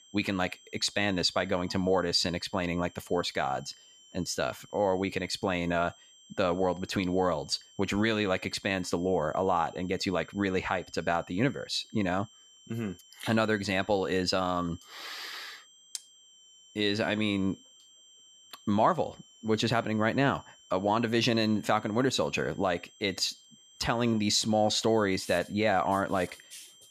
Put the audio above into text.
we can like expand this by going to mortis and explaining like the force gods and stuff or we can explain uh the world between worlds which really like expands the lore a lot and gets you like really hyped about the universe you know mm-hmm. another example is um is i mean marvel which is happening right now a wandavision and falcon and winter soldier like it's Telling these small stories that yeah aren't like